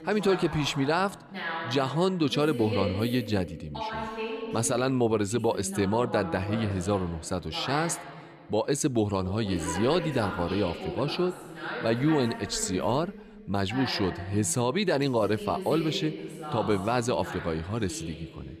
همینطور که پیش میرفت جهان دچار بحران های جدیدی می شد مثلا مبارزه با استعمار در دهه 1960 باعث بحران های زیادی در قاره آفریقا شد و UNHCR مجبور شد حسابی در این قاره فعال بشه تا به وضع آفریقایی ها رسیدگی کنه